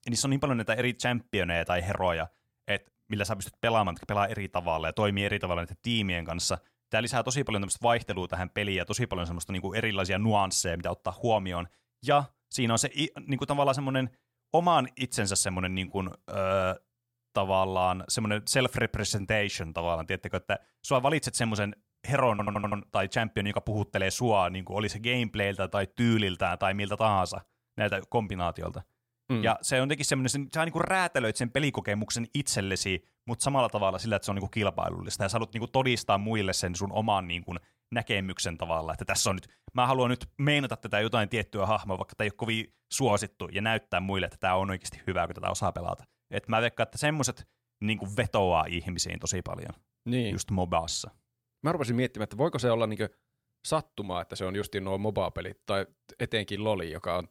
niissä on niin paljon näitä eri championeja tai heroja, että millä sä pystyt pelaamaan, että pelaa eri tavalla ja toimii eri tavalla näiden tiimien kanssa. Tämä lisää tosi paljon vaihtelua tähän peliin ja tosi paljon semmoista niin kuin erilaisia nuansseja, mitä ottaa huomioon. Ja siinä on se niin tavallaan semmoinen oman itsensä semmoinen niinku, tavallaan semmoinen self-representation tavallaan, tiettekö, että sua valitset semmoisen heron tai champion, joka puhuttelee sua, niinku, oli se gameplayltä tai tyyliltä tai miltä tahansa näiltä kombinaatioilta. Mm. Ja se on jotenkin semmoinen, että sä niin räätälöit sen pelikokemuksen itsellesi, mutta samalla tavalla sillä, että se on niinku, kilpailullista ja sä haluat niinku, todistaa muille sen sun oman niin näkemyksen tavalla, että tässä on nyt, mä haluan nyt meinata tätä jotain tiettyä hahmoa, vaikka tämä ei ole kovin suosittu, ja näyttää muille, että tämä on oikeasti hyvä, kun tätä osaa pelata. mä veikkaan, että semmoiset niin kuin vetoaa ihmisiin tosi paljon, niin. just mobaassa. Mä rupesin miettimään, että voiko se olla niin kuin sattumaa, että se on justin nuo mobaapelit, tai etenkin Loli, joka on